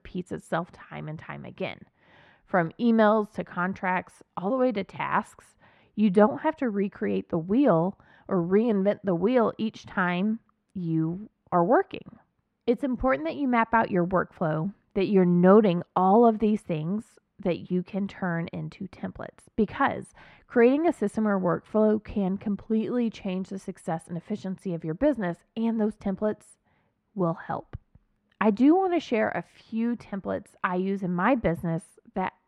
itself time and time again. From emails to contracts, all the way to tasks, you don't have to recreate the wheel or reinvent the wheel each time you are working. It's important that you map out your workflow, that you're noting all of these things that you can turn into templates, because creating a system or workflow can completely change the success and efficiency of your business, and those templates. Will help. I do want to share a few templates I use in my business that